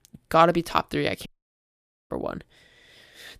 gotta be top three. I can't number one.